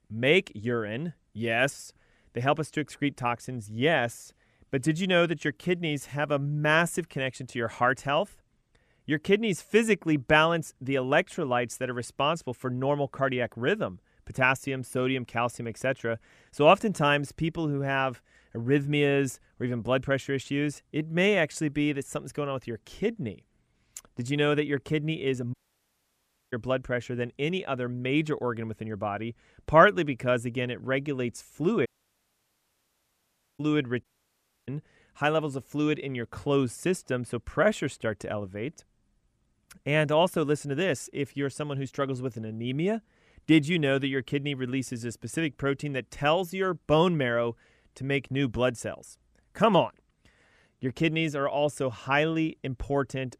make urine yes they help us to excrete toxins yes but did you know that your kidneys have a massive connection to your heart health? Your kidneys physically balance the electrolytes that are responsible for normal cardiac rhythm, potassium, sodium, calcium, etc. So oftentimes people who have arrhythmias or even blood pressure issues, it may actually be that something's going on with your kidney. Did you know that your kidney is your blood pressure than any other major organ within your body, partly because again it regulates fluid fluid retention, high levels of fluid in your closed system, so pressure start to elevate. And also listen to this, if you're someone who struggles with an anemia, did you know that your kidney releases a specific protein that tells your bone marrow to make new blood cells? Come on. Your kidneys are also highly important